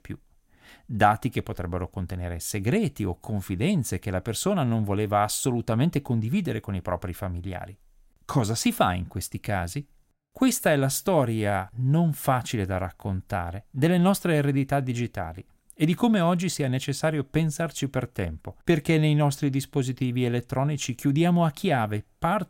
più. Dati che potrebbero contenere segreti o confidenze che la persona non voleva assolutamente condividere con i propri familiari. Cosa si fa in questi casi? Questa è la storia, non facile da raccontare, delle nostre eredità digitali e di come oggi sia necessario pensarci per tempo, perché nei nostri dispositivi elettronici chiudiamo a chiave